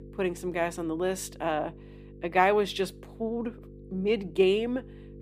putting some guys on the list. Uh, a guy was just pulled mid-game